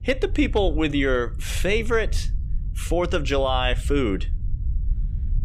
hit the people with your favorite 4th of July food